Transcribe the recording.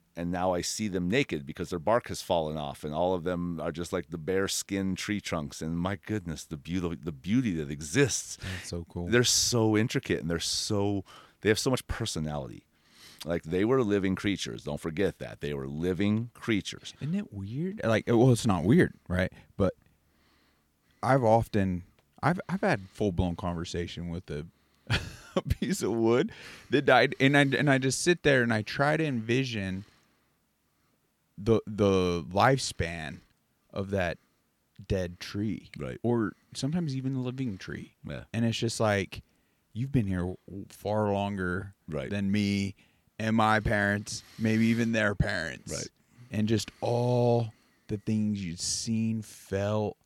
And now I see them naked because their bark has fallen off, and all of them are just like the bare skin tree trunks. And my goodness, the beauty—the beauty that exists. That's so cool. They're so intricate, and they're so—they have so much personality. Like they were living creatures. Don't forget that they were living creatures. Isn't it weird? Like, well, it's not weird, right? But I've often—I've—I've I've had full blown conversation with the. piece of wood that died, and I and I just sit there and I try to envision the the lifespan of that dead tree, right or sometimes even the living tree. Yeah. And it's just like you've been here far longer right. than me and my parents, maybe even their parents, right. and just all the things you would seen, felt